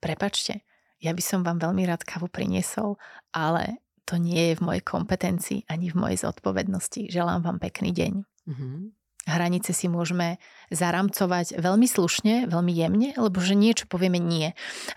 prepačte, ja by som vám veľmi rád kávu priniesol, ale to nie je v mojej kompetencii ani v mojej zodpovednosti. Želám vám pekný deň. Uh-huh hranice si môžeme zaramcovať veľmi slušne, veľmi jemne, lebo že niečo povieme nie.